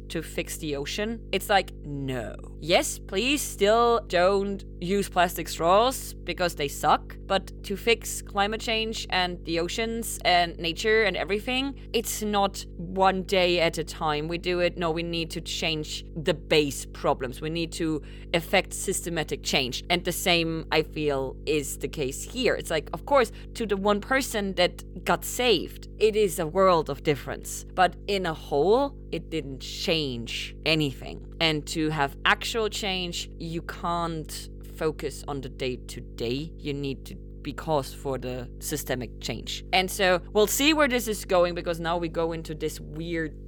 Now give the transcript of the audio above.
to fix the ocean. It's like, no. Yes, please still don't use plastic straws because they suck. But to fix climate change and the oceans and nature and everything, it's not one day at a time we do it. No, we need to change the base problems. We need to affect systematic change. And the same I feel is the case here. It's like of course, to the one person that got saved, it is a world of difference. But in a whole, it didn't change anything. And to have actual change, you can't focus on the day to day. You need to because for the systemic change. And so we'll see where this is going because now we go into this weird